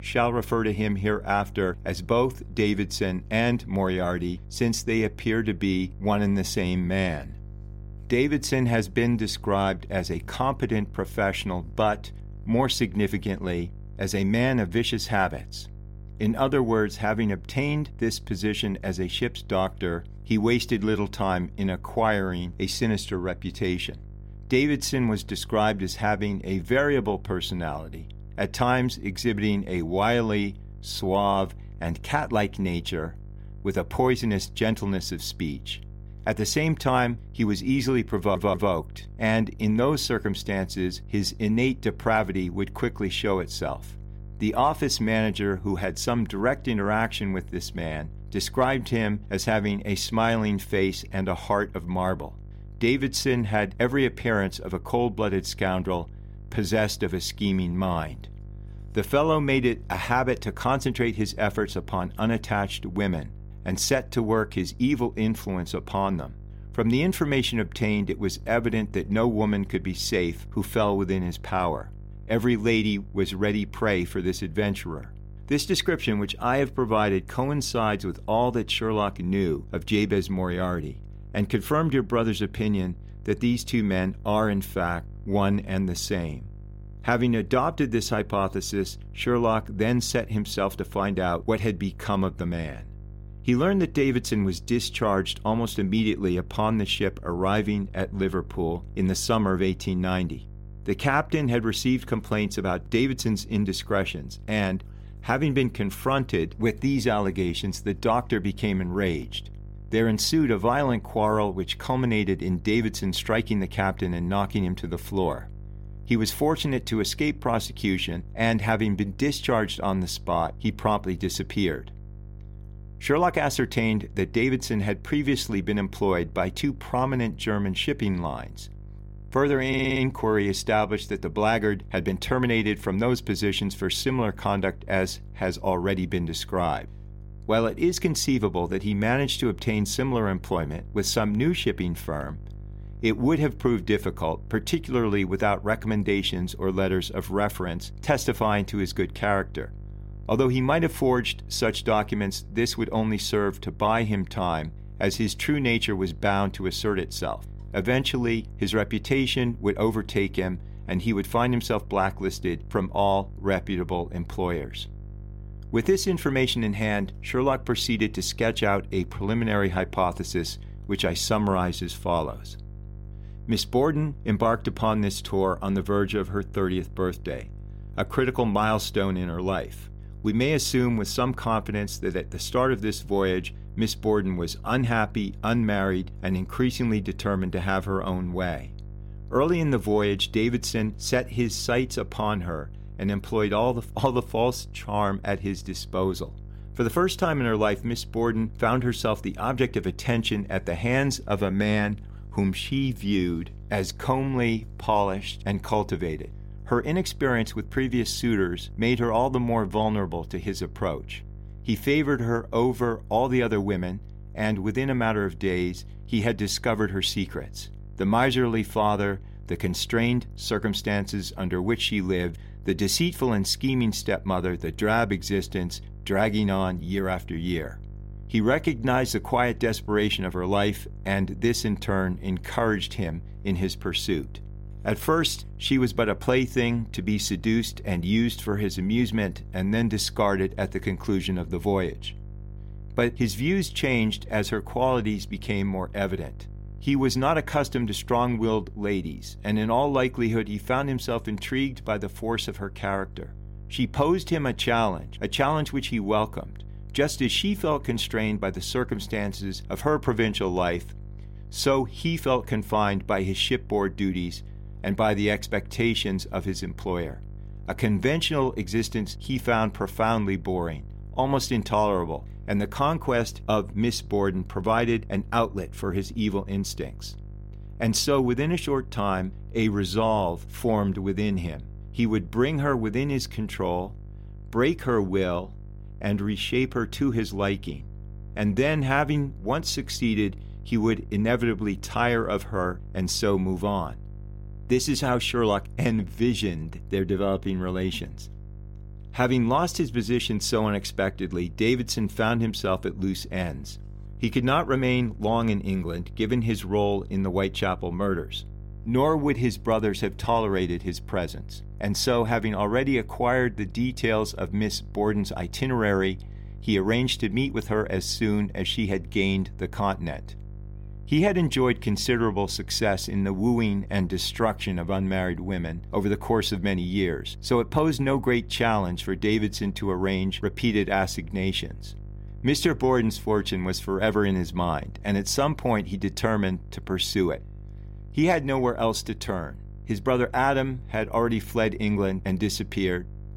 shall refer to him hereafter as both Davidson and Moriarty, since they appear to be one and the same man. Davidson has been described as a competent professional, but, more significantly, as a man of vicious habits. In other words, having obtained this position as a ship's doctor, he wasted little time in acquiring a sinister reputation. Davidson was described as having a variable personality, at times exhibiting a wily, suave, and cat like nature with a poisonous gentleness of speech. At the same time, he was easily provoked, and in those circumstances, his innate depravity would quickly show itself. The office manager, who had some direct interaction with this man, described him as having a smiling face and a heart of marble. Davidson had every appearance of a cold blooded scoundrel, possessed of a scheming mind. The fellow made it a habit to concentrate his efforts upon unattached women, and set to work his evil influence upon them. From the information obtained, it was evident that no woman could be safe who fell within his power. Every lady was ready prey for this adventurer. This description, which I have provided, coincides with all that Sherlock knew of Jabez Moriarty. And confirmed your brother's opinion that these two men are, in fact, one and the same. Having adopted this hypothesis, Sherlock then set himself to find out what had become of the man. He learned that Davidson was discharged almost immediately upon the ship arriving at Liverpool in the summer of 1890. The captain had received complaints about Davidson's indiscretions, and, having been confronted with these allegations, the doctor became enraged. There ensued a violent quarrel, which culminated in Davidson striking the captain and knocking him to the floor. He was fortunate to escape prosecution, and having been discharged on the spot, he promptly disappeared. Sherlock ascertained that Davidson had previously been employed by two prominent German shipping lines. Further inquiry established that the blackguard had been terminated from those positions for similar conduct as has already been described. While it is conceivable that he managed to obtain similar employment with some new shipping firm, it would have proved difficult, particularly without recommendations or letters of reference testifying to his good character. Although he might have forged such documents, this would only serve to buy him time, as his true nature was bound to assert itself. Eventually, his reputation would overtake him, and he would find himself blacklisted from all reputable employers. With this information in hand, Sherlock proceeded to sketch out a preliminary hypothesis, which I summarize as follows. Miss Borden embarked upon this tour on the verge of her 30th birthday, a critical milestone in her life. We may assume with some confidence that at the start of this voyage, Miss Borden was unhappy, unmarried, and increasingly determined to have her own way. Early in the voyage, Davidson set his sights upon her. And employed all the, all the false charm at his disposal. For the first time in her life, Miss Borden found herself the object of attention at the hands of a man whom she viewed as comely, polished, and cultivated. Her inexperience with previous suitors made her all the more vulnerable to his approach. He favored her over all the other women, and within a matter of days, he had discovered her secrets. The miserly father. The constrained circumstances under which she lived, the deceitful and scheming stepmother, the drab existence dragging on year after year. He recognized the quiet desperation of her life, and this in turn encouraged him in his pursuit. At first, she was but a plaything to be seduced and used for his amusement, and then discarded at the conclusion of the voyage. But his views changed as her qualities became more evident. He was not accustomed to strong willed ladies, and in all likelihood, he found himself intrigued by the force of her character. She posed him a challenge, a challenge which he welcomed. Just as she felt constrained by the circumstances of her provincial life, so he felt confined by his shipboard duties and by the expectations of his employer. A conventional existence he found profoundly boring. Almost intolerable, and the conquest of Miss Borden provided an outlet for his evil instincts. And so, within a short time, a resolve formed within him. He would bring her within his control, break her will, and reshape her to his liking. And then, having once succeeded, he would inevitably tire of her and so move on. This is how Sherlock envisioned their developing relations. Having lost his position so unexpectedly, Davidson found himself at loose ends. He could not remain long in England, given his role in the Whitechapel murders, nor would his brothers have tolerated his presence, and so, having already acquired the details of Miss Borden's itinerary, he arranged to meet with her as soon as she had gained the Continent. He had enjoyed considerable success in the wooing and destruction of unmarried women over the course of many years, so it posed no great challenge for Davidson to arrange repeated assignations. Mr. Borden's fortune was forever in his mind, and at some point he determined to pursue it. He had nowhere else to turn. His brother Adam had already fled England and disappeared,